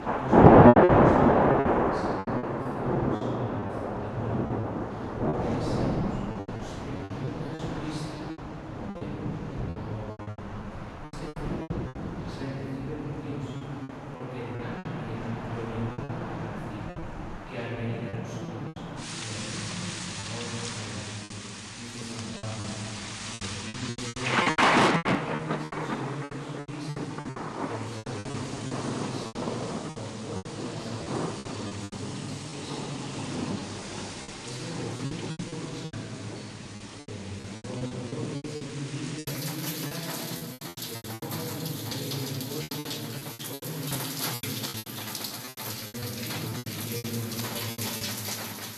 pues no hallaremos nada, sino perdición, soledad y muerte. Lo que deseemos, busquémoslo en Jesucristo, modelo de todo hombre. Este fruto es bendecido por Dios, porque de tal manera lo llenó de toda gracia, que al venir a nosotros, le rinde honor a él. Dice San Pablo, bendito sea Dios y Padre de nuestro Señor Jesucristo, que nos ha bendecido en Cristo con toda clase de bendiciones espirituales. Es bendecido por los ángeles. Bendición y gloria y sabiduría y acción de gracias, el honor y el poder y la fuerza son de nuestro Dios. Es bendecido también por los hombres.